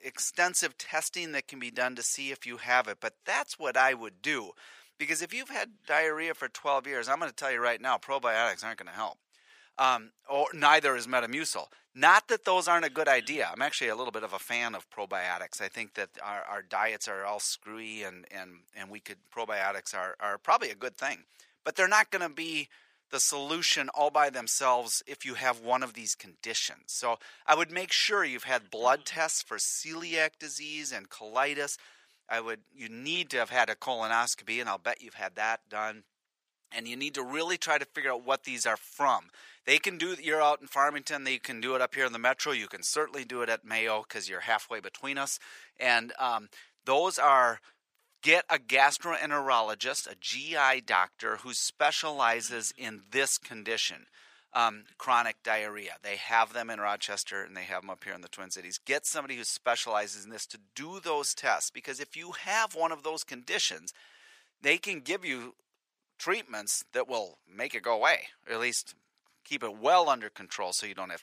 extensive testing that can be done to see if you have it. But that's what I would do because if you've had diarrhea for 12 years i'm going to tell you right now probiotics aren't going to help um, or neither is metamucil not that those aren't a good idea i'm actually a little bit of a fan of probiotics i think that our, our diets are all screwy and and, and we could probiotics are, are probably a good thing but they're not going to be the solution all by themselves if you have one of these conditions so i would make sure you've had blood tests for celiac disease and colitis I would, you need to have had a colonoscopy, and I'll bet you've had that done. And you need to really try to figure out what these are from. They can do, you're out in Farmington, they can do it up here in the Metro, you can certainly do it at Mayo because you're halfway between us. And um, those are, get a gastroenterologist, a GI doctor who specializes in this condition. Um, chronic diarrhea. They have them in Rochester, and they have them up here in the Twin Cities. Get somebody who specializes in this to do those tests, because if you have one of those conditions, they can give you treatments that will make it go away, or at least keep it well under control, so you don't